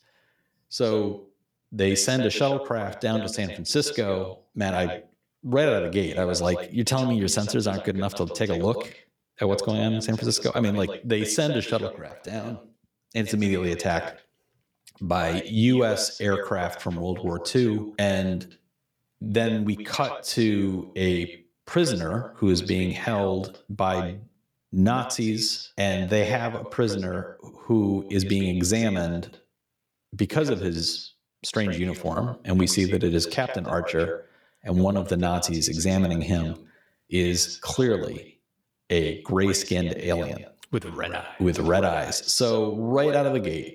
so. They send a shuttlecraft down to San Francisco. Matt, I right out of the gate, I was like, You're telling me your sensors aren't good enough to take a look at what's going on in San Francisco? I mean, like, they send a shuttlecraft down and it's immediately attacked by US aircraft from World War II. And then we cut to a prisoner who is being held by Nazis, and they have a prisoner who is being examined because of his. Strange uniform, and we see that it is Captain Archer. And one of the Nazis examining him is clearly a gray skinned alien with red, eyes. with red eyes. So, right out of the gate,